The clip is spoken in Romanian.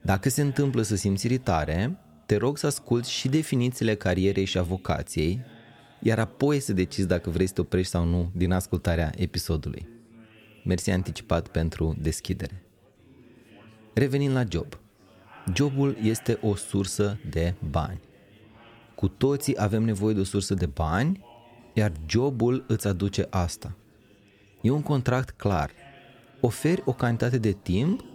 Dacă se întâmplă să simți iritare, te rog să asculți și definițiile carierei și a vocației iar apoi să decizi dacă vrei să te oprești sau nu din ascultarea episodului. Mersi anticipat pentru deschidere. Revenind la job. Jobul este o sursă de bani. Cu toții avem nevoie de o sursă de bani, iar jobul îți aduce asta. E un contract clar. Oferi o cantitate de timp